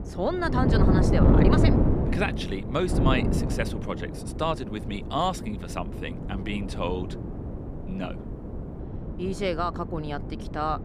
たにななってまましたけどね。が が悪ここそんん。話ありせ BJ が過去にやってきた